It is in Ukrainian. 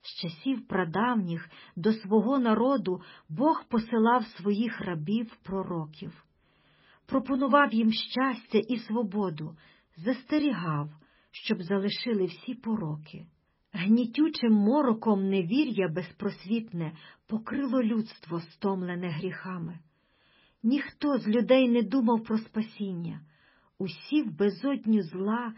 Щасів прадавніх до свого народу Бог посилав своїх рабів, пророків, пропонував їм щастя і свободу, застерігав, щоб залишили всі пороки. Гнітючим мороком невір'я безпросвітне покрило людство, стомлене гріхами. Ніхто з людей не думав про спасіння, усі в безодню зла